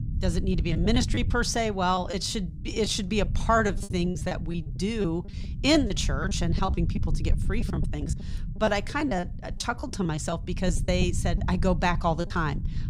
does it need to be a ministry per se? Well, it should. Be, it should be a part of things that we do in the church and helping people to get free from things. But I kind of chuckled to myself because they said I go back all the time.